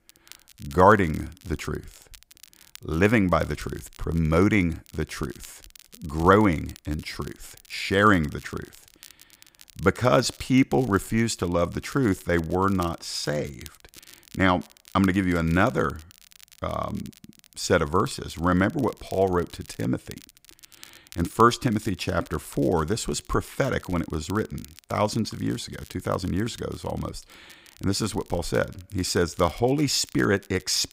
guarding the truth, living by the truth, promoting the truth. Growing in truth, sharing the truth. Because people refused to love the truth, they were not saved. Now, I'm going to give you another um, set of verses. Remember what Paul wrote to Timothy in 1 Timothy chapter 4. This was prophetic when it was written, thousands of years ago, 2,000 years ago is almost. And this is what Paul said. He says, The Holy Spirit